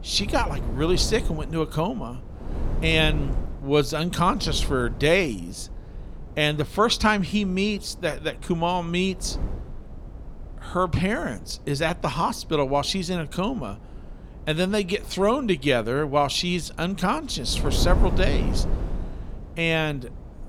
she got like really sick and went into a coma and was unconscious for days. And the first time he meets, that, that Kumal meets, her parents is at the hospital while she's in a coma. And then they get thrown together while she's unconscious for several days. And